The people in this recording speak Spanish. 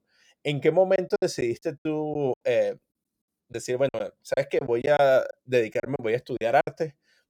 ¿En qué momento decidiste tú eh, decir, bueno, sabes que voy a dedicarme, voy a estudiar arte,